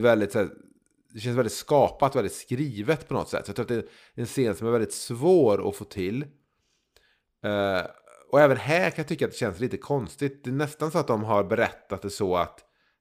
väldigt, så här, det känns väldigt skapat och väldigt skrivet på något sätt. Så jag tror att det är en scen som är väldigt svår att få till. Uh, och även här kan jag tycka att det känns lite konstigt. Det är nästan så att de har berättat det så att